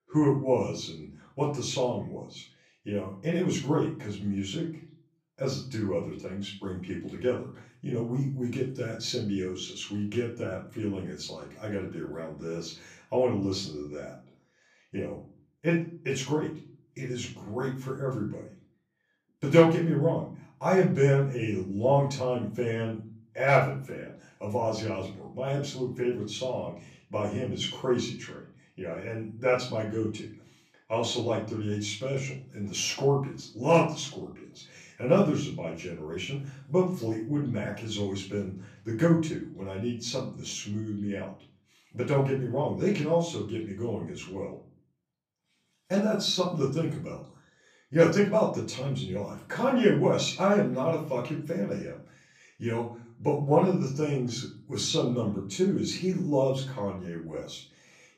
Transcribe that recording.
who it was and what the song was you know and it was great because music as do other things bring people together you know we we get that symbiosis we get that feeling it's like i got to be around this i want to listen to that you know it it's great it is great for everybody but don't get me wrong i have been a longtime fan avid fan of ozzy osbourne my absolute favorite song by him is crazy train you know and that's my go-to i also like 38 special and the scorpions love the scorpions and others of my generation but fleetwood mac has always been the go-to when i need something to smooth me out but don't get me wrong they can also get me going as well and that's something to think about you know think about the times in your life kanye west i am not a fucking fan of him you know but one of the things with son number two is he loves kanye west